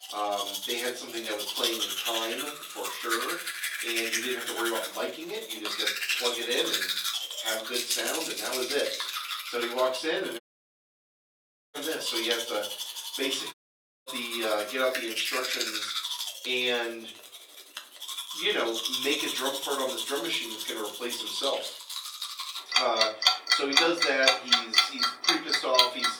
um they had something that was playing in time for sure and you didn't have to worry about miking it you just could plug it in and have good sound and that was it so he walks in and they're program this so he has to basically the uh, get out the instructions and you know make a drum part on this drum machine that's going to replace himself uh so he does that he's he's pretty pissed off he's